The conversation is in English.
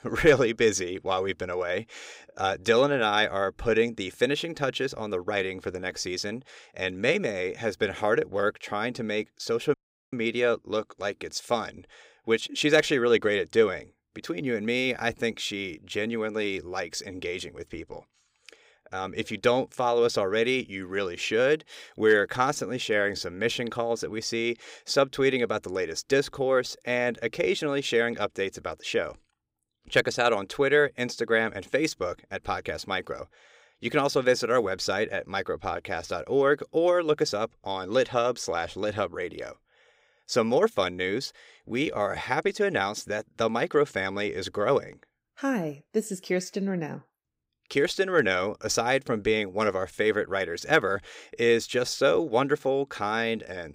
really busy while we've been away. Uh, Dylan and I are putting the finishing touches on the writing for the next season, and May May has been hard at work trying to make social media look like it's fun, which she's actually really great at doing. Between you and me, I think she genuinely likes engaging with people. Um, if you don't follow us already, you really should. We're constantly sharing some mission calls that we see, subtweeting about the latest discourse, and occasionally sharing updates about the show. Check us out on Twitter, Instagram, and Facebook at Podcast Micro. You can also visit our website at micropodcast.org or look us up on LitHub slash LithubRadio. Some more fun news: We are happy to announce that the Micro family is growing. Hi, this is Kirsten Renault. Kirsten Renault, aside from being one of our favorite writers ever, is just so wonderful, kind, and